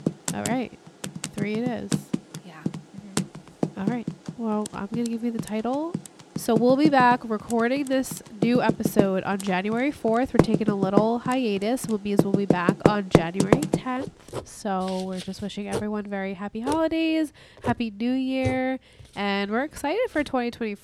all right three it is yeah mm-hmm all right. Well, I'm going to give you the title. So we'll be back recording this new episode on January 4th. We're taking a little hiatus, which we'll means we'll be back on January 10th. So we're just wishing everyone very happy holidays, happy new year, and we're excited for